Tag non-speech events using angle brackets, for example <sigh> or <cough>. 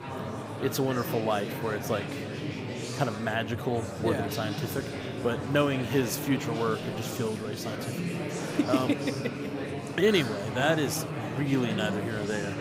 it's a wonderful life where it's like kind of magical more yeah. than scientific but knowing his future work it just feels really scientific um <laughs> Anyway, that is really neither here nor there.